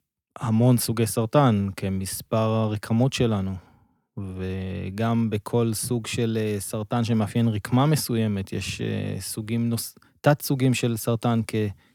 המון סוגי סרטן, כמספר הרקמות שלנו, וגם בכל סוג של סרטן שמאפיין רקמה מסוימת, יש סוגים, נוס... תת-סוגים של סרטן כ...